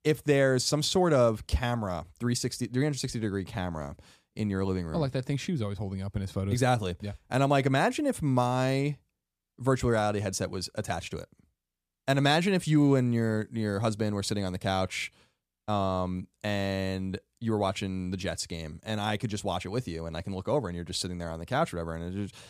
if there's some sort of camera 360 360 degree camera in your living room oh, like that thing she was always holding up in his photos. exactly yeah and i'm like imagine if my virtual reality headset was attached to it and imagine if you and your your husband were sitting on the couch um, and you were watching the Jets game, and I could just watch it with you, and I can look over, and you're just sitting there on the couch or whatever. And just,